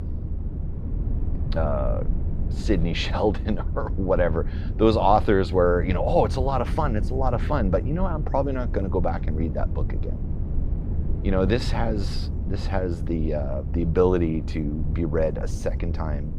uh Sydney Sheldon or whatever those authors were you know oh it's a lot of fun it's a lot of fun but you know what? I'm probably not going to go back and read that book again you know this has this has the uh the ability to be read a second time